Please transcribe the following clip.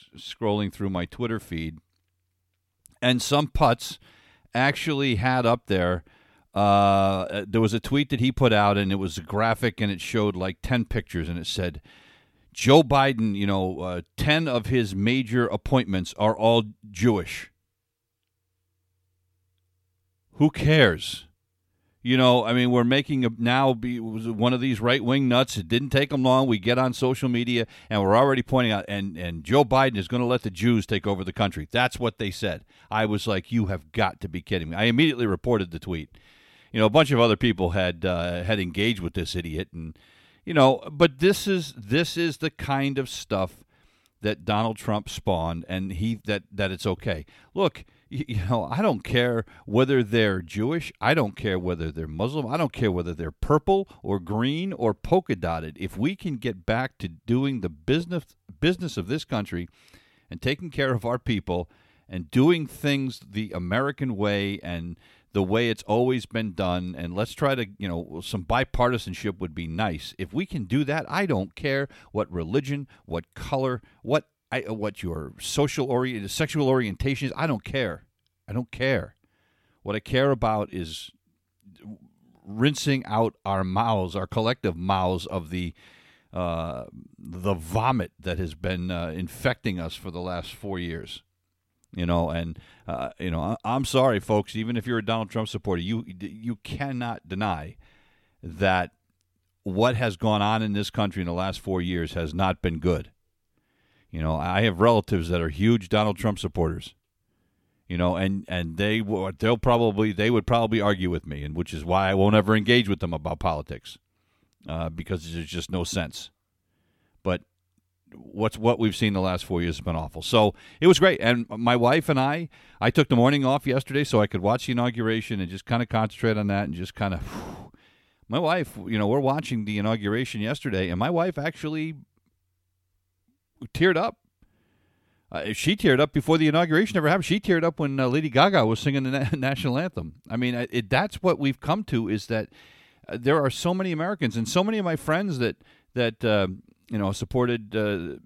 scrolling through my Twitter feed and some putts actually had up there uh, there was a tweet that he put out and it was a graphic and it showed like 10 pictures and it said Joe Biden, you know, uh, 10 of his major appointments are all Jewish. Who cares? You know, I mean, we're making a, now be one of these right wing nuts. It didn't take them long. We get on social media, and we're already pointing out. And and Joe Biden is going to let the Jews take over the country. That's what they said. I was like, you have got to be kidding me. I immediately reported the tweet. You know, a bunch of other people had uh, had engaged with this idiot, and you know, but this is this is the kind of stuff that Donald Trump spawned, and he that that it's okay. Look you know i don't care whether they're jewish i don't care whether they're muslim i don't care whether they're purple or green or polka-dotted if we can get back to doing the business business of this country and taking care of our people and doing things the american way and the way it's always been done and let's try to you know some bipartisanship would be nice if we can do that i don't care what religion what color what I, what your social orient, sexual orientation is I don't care. I don't care. What I care about is rinsing out our mouths, our collective mouths of the uh, the vomit that has been uh, infecting us for the last four years. You know And uh, you know I'm sorry folks, even if you're a Donald Trump supporter, you, you cannot deny that what has gone on in this country in the last four years has not been good. You know, I have relatives that are huge Donald Trump supporters. You know, and and they they'll probably they would probably argue with me, and which is why I won't ever engage with them about politics, uh, because there's just no sense. But what's what we've seen the last four years has been awful, so it was great. And my wife and I, I took the morning off yesterday so I could watch the inauguration and just kind of concentrate on that and just kind of. Whew. My wife, you know, we're watching the inauguration yesterday, and my wife actually. Teared up. Uh, she teared up before the inauguration ever happened. She teared up when uh, Lady Gaga was singing the na- national anthem. I mean, it, that's what we've come to is that uh, there are so many Americans and so many of my friends that, that uh, you know, supported uh,